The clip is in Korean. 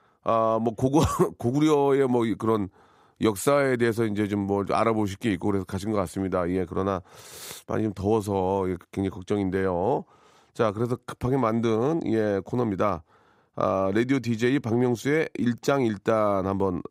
아뭐 고구 고구려의 뭐 그런 역사에 대해서 이제 좀뭐 알아보실 게 있고 그래서 가신 것 같습니다. 예, 그러나 많이 좀 더워서 굉장히 걱정인데요. 자 그래서 급하게 만든 예 코너입니다. 아 라디오 DJ 박명수의 1장 1단 한번